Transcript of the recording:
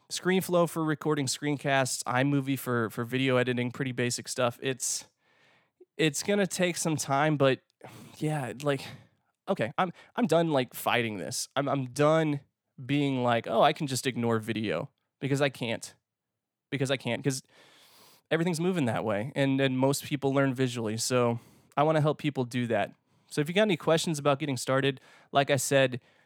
ScreenFlow for recording screencasts, iMovie for for video editing, pretty basic stuff. It's it's gonna take some time, but yeah, like Okay, I'm I'm done like fighting this. I'm, I'm done being like, oh, I can just ignore video because I can't, because I can't, because everything's moving that way. And, and most people learn visually, so I want to help people do that. So if you got any questions about getting started, like I said,